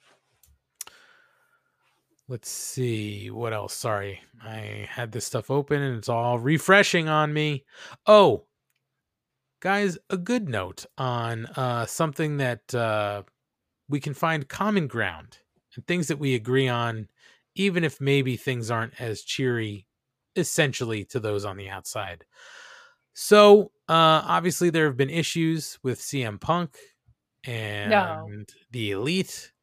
Let's see what else. Sorry, I had this stuff open and it's all refreshing on me. Oh, guys, a good note on uh, something that uh, we can find common ground and things that we agree on, even if maybe things aren't as cheery, essentially, to those on the outside so uh obviously there have been issues with cm punk and no. the elite